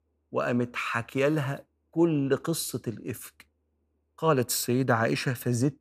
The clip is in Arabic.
وقامت لها كل قصة الإفك قالت السيدة عائشة